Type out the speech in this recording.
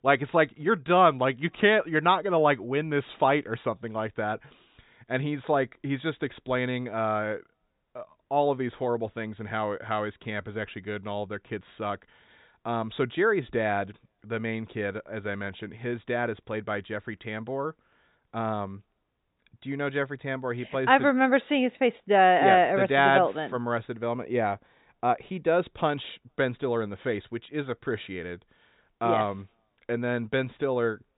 Like, it's like you're done. Like, you can't. You're not gonna like win this fight or something like that. And he's like, he's just explaining uh all of these horrible things and how how his camp is actually good and all of their kids suck. Um, so Jerry's dad. The main kid, as I mentioned, his dad is played by Jeffrey Tambor. Um, do you know Jeffrey Tambor? He plays. I the... remember seeing his face. The uh, yeah, uh, Arrested the dad from Arrested Development. Yeah, uh, he does punch Ben Stiller in the face, which is appreciated. Um, yes. And then Ben Stiller